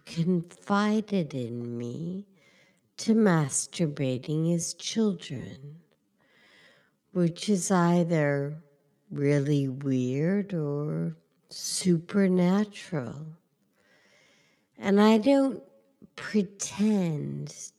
confided in me to masturbating as children, which is either really weird or supernatural. And I don't pretend